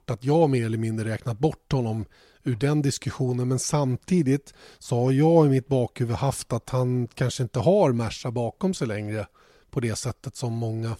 att jag mer eller mindre räknat bort honom ur den diskussionen. Men samtidigt så har jag i mitt bakhuvud haft att han kanske inte har märsa bakom så längre på det sättet som många